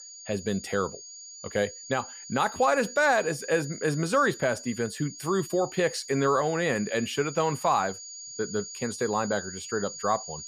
has been terrible. Okay. Now, not quite as bad as as, as Missouri's pass defense, who threw four picks in their own end and should have thrown five. The, the Kansas State linebacker just straight up dropped one.